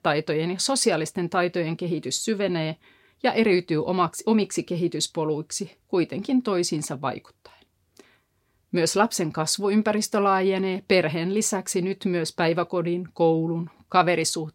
ja sosiaalisten taitojen kehitys syvenee ja eriytyy omiksi kehityspoluiksi kuitenkin toisiinsa vaikuttaen. Myös lapsen kasvuympäristö laajenee perheen lisäksi nyt myös päiväkodin, koulun,